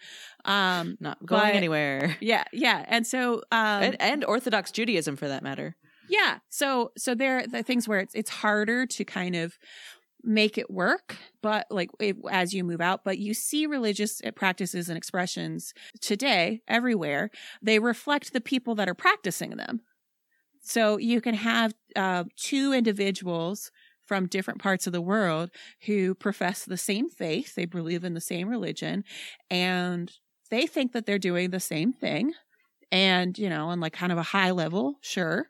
Um, Not going but, anywhere. Yeah, yeah. And so, um, and, and Orthodox Judaism, for that matter. Yeah. So, so there are the things where it's it's harder to kind of make it work. But like it, as you move out, but you see religious practices and expressions today everywhere. They reflect the people that are practicing them. So, you can have uh, two individuals from different parts of the world who profess the same faith. They believe in the same religion and they think that they're doing the same thing. And, you know, on like kind of a high level, sure.